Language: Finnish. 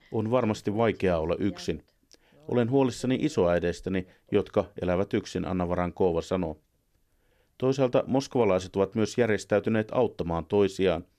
On varmasti vaikeaa olla yksin. Olen huolissani isoäideistäni, jotka elävät yksin, Anna Koova sanoo. Toisaalta moskovalaiset ovat myös järjestäytyneet auttamaan toisiaan.